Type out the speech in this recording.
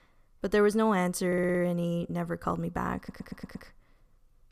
but there was no answer and he never called me back.